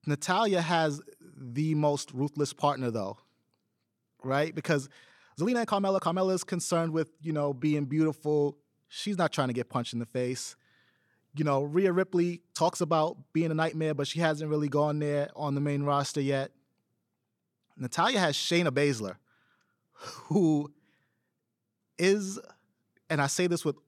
Natalia has the most ruthless partner though. Right? Because Zelina and Carmella is concerned with, you know, being beautiful. She's not trying to get punched in the face. You know, Rhea Ripley talks about being a nightmare, but she hasn't really gone there on the main roster yet. Natalia has Shayna Baszler who is and I say this with